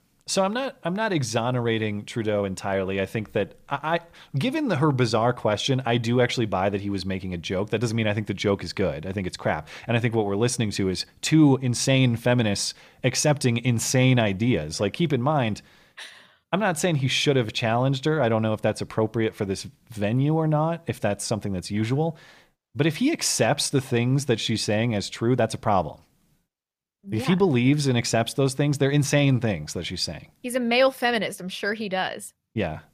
so i'm not I'm not exonerating Trudeau entirely. I think that I, I given the her bizarre question, I do actually buy that he was making a joke. That doesn't mean I think the joke is good. I think it's crap. and I think what we're listening to is two insane feminists accepting insane ideas, like keep in mind. I'm not saying he should have challenged her. I don't know if that's appropriate for this venue or not, if that's something that's usual. But if he accepts the things that she's saying as true, that's a problem. Yeah. If he believes and accepts those things, they're insane things that she's saying. He's a male feminist. I'm sure he does. Yeah.